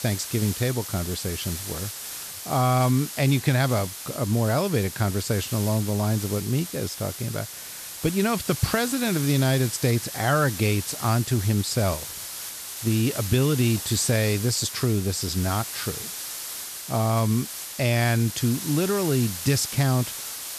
table conversations were. Um, and you can have a, a more elevated conversation along the lines of what Mika is talking about. But, you know, if the president of the United States arrogates onto himself the ability to say, this is true, this is not true, um, and to literally discount